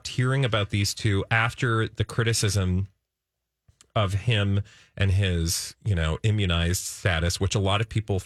hearing about these two after the criticism of him and his, you know, immunized status, which a lot of people